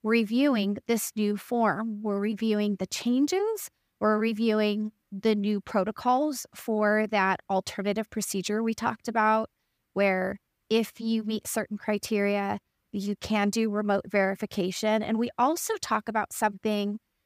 reviewing this new form we're reviewing the changes we're reviewing the new protocols for that alternative procedure we talked about where, if you meet certain criteria, you can do remote verification. And we also talk about something